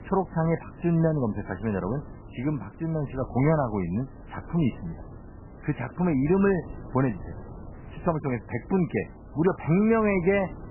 초록창에 박준면 검색하시면 여러분 지금 박준면 씨가 공연하고 있는 작품이 있습니다. 그 작품의 이름을 보내주세요. 추첨을 통해서 (100분께) 무려 (100명에게)